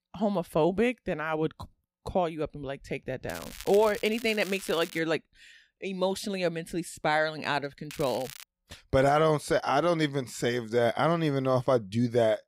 homophobic, then I would call you up and like, "Take that down." Or anything that makes it like you're like emotionally or mentally spiraling out of control. But I don't say I don't even save that. I don't even know if I do that